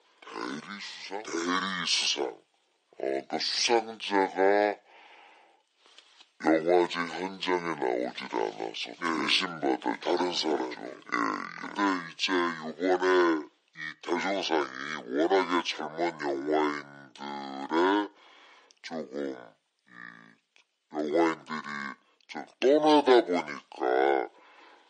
대리수상? 대리수상. 아, 그러니까 수상자가... 영화제 현장에 나오질 않아서 네, 대신 받아 거죠. 다른 사람이 거죠? 예, 그런데 예. 이제 이번에 이 대종상이 워낙에 젊은 영화인들의 조금 이 영화인들이 좀 떠나다 보니까